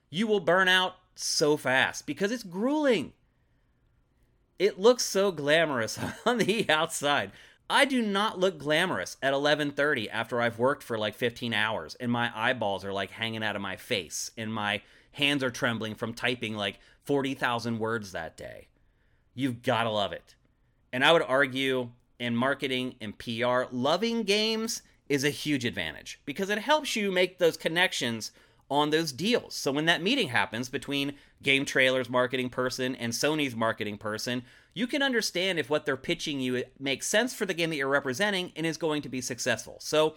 you will burn out so fast because it's grueling. It looks so glamorous on the outside. I do not look glamorous at 11:30 after I've worked for like 15 hours and my eyeballs are like hanging out of my face and my hands are trembling from typing like 40,000 words that day. You've got to love it. And I would argue in marketing and PR loving games is a huge advantage because it helps you make those connections on those deals. So when that meeting happens between Game Trailer's marketing person and Sony's marketing person, you can understand if what they're pitching you makes sense for the game that you're representing and is going to be successful. So